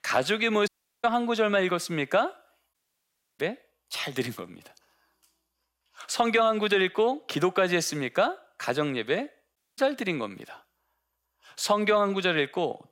가족이 모여서 성경 한 구절만 읽었습니까? 가정예배 잘 드린 겁니다 성경 한 구절 읽고 기도까지 했습니까? 가정예배 더잘 드린 겁니다 성경 한 구절 읽고